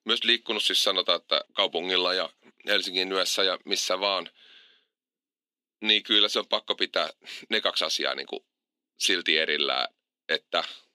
myös liikkunut siis sanotaan, että kaupungilla ja Helsingin yössä ja missä vaan, niin kyllä se on pakko pitää ne kaksi asiaa niin kuin silti erillään, että,